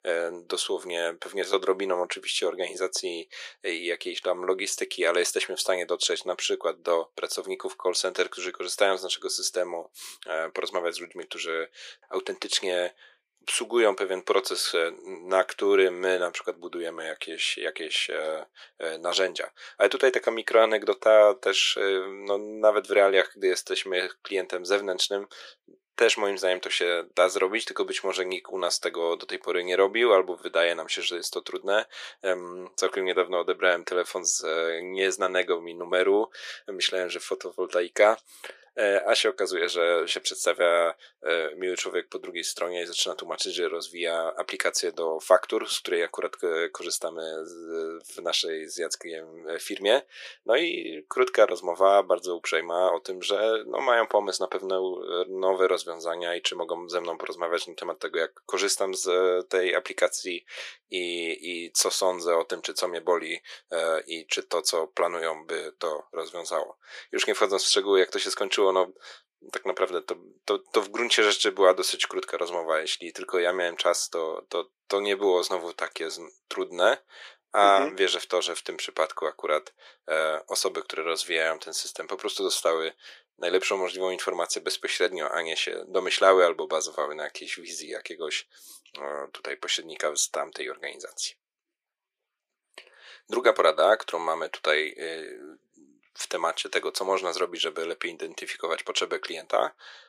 dosłownie pewnie z odrobiną oczywiście organizacji i jakiejś tam logistyki, ale jesteśmy w stanie dotrzeć na przykład do pracowników call center, którzy korzystają z naszego systemu, porozmawiać z ludźmi, którzy autentycznie. Obsługują pewien proces, na którym my na przykład budujemy jakieś, jakieś narzędzia. Ale tutaj taka mikroanegdota, też no, nawet w realiach, gdy jesteśmy klientem zewnętrznym, też moim zdaniem to się da zrobić. Tylko być może nikt u nas tego do tej pory nie robił, albo wydaje nam się, że jest to trudne. Całkiem niedawno odebrałem telefon z nieznanego mi numeru. Myślałem, że fotowoltaika. A się okazuje, że się przedstawia miły człowiek po drugiej stronie i zaczyna tłumaczyć, że rozwija aplikację do faktur, z której akurat korzystamy z, w naszej z Jackiem, firmie. No i krótka rozmowa, bardzo uprzejma o tym, że no, mają pomysł na pewne nowe rozwiązania i czy mogą ze mną porozmawiać na temat tego, jak korzystam z tej aplikacji. I, I co sądzę o tym, czy co mnie boli, e, i czy to, co planują, by to rozwiązało. Już nie wchodząc w szczegóły, jak to się skończyło, no tak naprawdę to, to, to w gruncie rzeczy była dosyć krótka rozmowa. Jeśli tylko ja miałem czas, to, to, to nie było znowu takie z- trudne, a mhm. wierzę w to, że w tym przypadku akurat e, osoby, które rozwijają ten system, po prostu dostały najlepszą możliwą informację bezpośrednio, a nie się domyślały albo bazowały na jakiejś wizji jakiegoś. Tutaj pośrednika z tamtej organizacji. Druga porada, którą mamy tutaj w temacie tego, co można zrobić, żeby lepiej identyfikować potrzebę klienta,